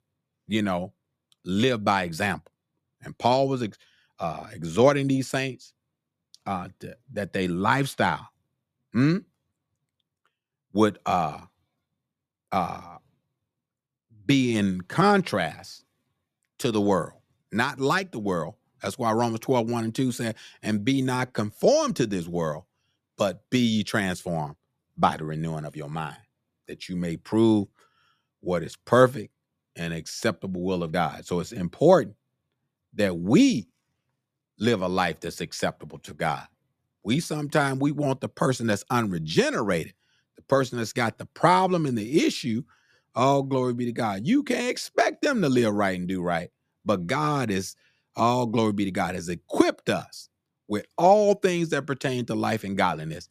you know live by example and Paul was uh, exhorting these saints. Uh, th- that they lifestyle hmm? would uh, uh, be in contrast to the world, not like the world. That's why Romans 12, 1 and 2 said, and be not conformed to this world, but be transformed by the renewing of your mind that you may prove what is perfect and acceptable will of God. So it's important that we, Live a life that's acceptable to God. We sometimes we want the person that's unregenerated, the person that's got the problem and the issue. All oh, glory be to God. You can't expect them to live right and do right, but God is. All oh, glory be to God has equipped us with all things that pertain to life and godliness